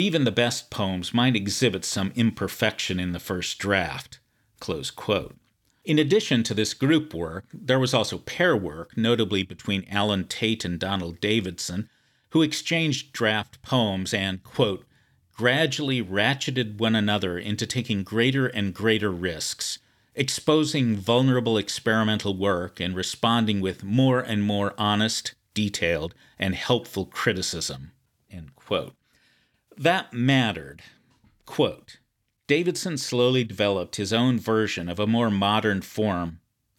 even the best poems might exhibit some imperfection in the first draft. Close quote. In addition to this group work, there was also pair work, notably between Alan Tate and Donald Davidson, who exchanged draft poems and, quote, gradually ratcheted one another into taking greater and greater risks, Exposing vulnerable experimental work and responding with more and more honest, detailed, and helpful criticism, end quote: "That mattered."." Quote, Davidson slowly developed his own version of a more modern form,